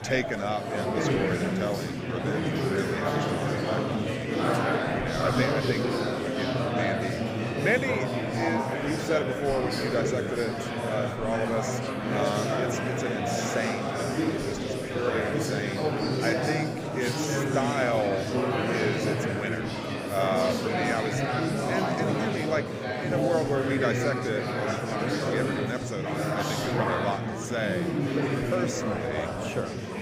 taken up in the story they're telling, revenge really had a strong effect on me. That's great. You know, okay. I think, I think again, Mandy, Mandy, you've said it before when you dissected it, uh, for all of us. Um, it's, it's an insane film. It just is purely yeah. insane. I think its style is its winner. Uh, for me, mm. I was, and and hear me like in a world where we dissect it on the on if we ever do an episode on it I think there's probably a lot to say personally sure